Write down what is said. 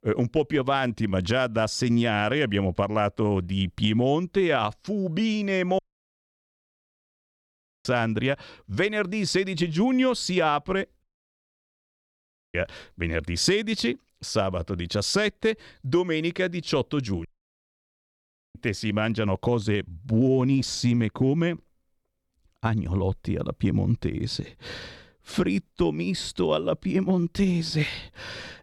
eh, un po' più avanti, ma già da segnare, abbiamo parlato di Piemonte a Fubine Monferrato, Alessandria, venerdì 16 giugno si apre Lega, venerdì 16, sabato 17, domenica 18 giugno. Chiaramente si mangiano cose buonissime come agnolotti alla piemontese, fritto misto alla piemontese.